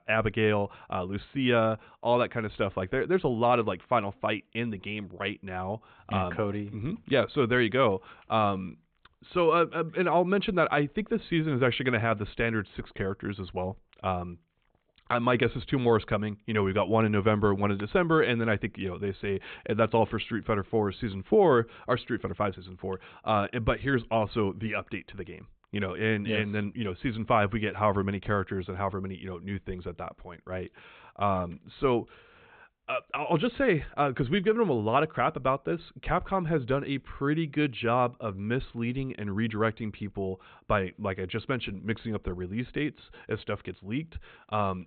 Abigail, uh, Lucia, all that kind of stuff. Like there, there's a lot of like Final Fight in the game right now. Um, and Cody. Mm-hmm. Yeah. So there you go. Um, so, uh, and I'll mention that I think this season is actually going to have the standard six characters as well. Um, my guess is two more is coming. You know, we've got one in November, one in December. And then I think, you know, they say that's all for Street Fighter 4 season four, or Street Fighter 5 season four. Uh, but here's also the update to the game, you know, and, yes. and then, you know, season five, we get however many characters and however many, you know, new things at that point. Right. Um, so. Uh, i'll just say because uh, we've given them a lot of crap about this capcom has done a pretty good job of misleading and redirecting people by like i just mentioned mixing up their release dates if stuff gets leaked um,